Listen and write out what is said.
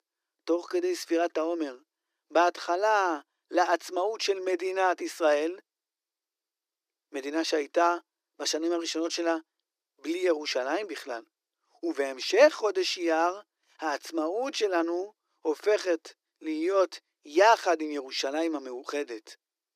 תוך כדי ספירת העומר, בהתחלה לעצמאות של מדינת ישראל, מדינה שהייתה בשנים הראשונות שלה, בלי ירושלים בכלל. ובהמשך חודש אייר, העצמאות שלנו הופכת להיות יחד עם ירושלים המאוחדת,